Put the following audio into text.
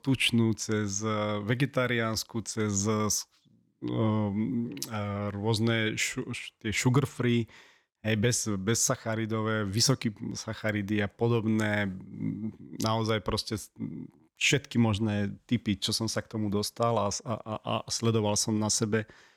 tučnú, cez vegetariánsku, cez rôzne š, tie sugar free, aj bez, bez sacharidové, vysoký sacharidy a podobné, naozaj proste všetky možné typy, čo som sa k tomu dostal a, a, a sledoval som na sebe